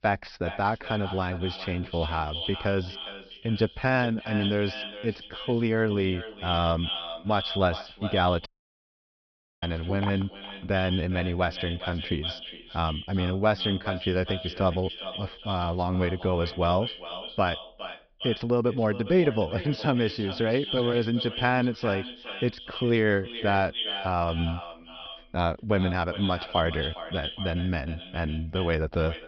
that that kind of language change will have because in japan, i mean, there's, it's clearly um, much less egalitarian men and women than in many western countries. Um, i mean, in western countries, i think we still have a, a long way to go as well, but it's a little bit more debatable in some issues, right? but whereas in japan, it's like it's clear that um, uh, women have it much harder that, than men and the way that the,